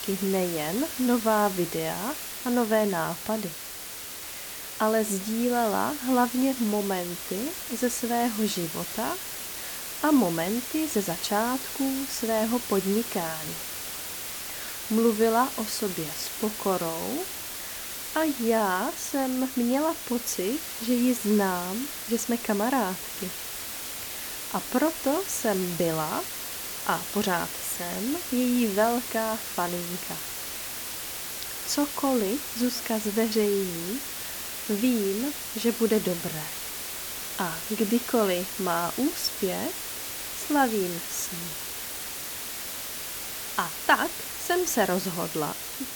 nejen nová videa a nové nápady, ale sdílela hlavně momenty ze svého života a momenty ze začátků svého podnikání. Mluvila o sobě s pokorou. A já jsem měla pocit, že ji znám, že jsme kamarádky. A proto jsem byla a pořád jsem její velká faninka. Cokoliv Zuzka zveřejní, vím, že bude dobré. A kdykoliv má úspěch, slavím s ní. A tak jsem se rozhodla,